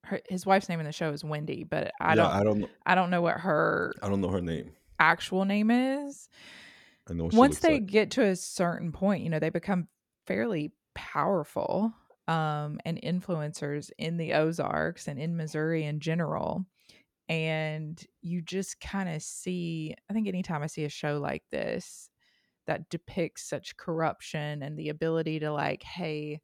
her, his wife's name in the show is wendy but i yeah, don't i don't know. i don't know what her i don't know her name Actual name is once they like. get to a certain point, you know, they become fairly powerful, um, and influencers in the Ozarks and in Missouri in general. And you just kind of see, I think, anytime I see a show like this that depicts such corruption and the ability to, like, hey,